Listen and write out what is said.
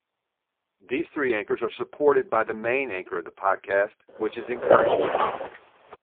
These three anchors are supported by the main anchor of the podcast, which is encouragement.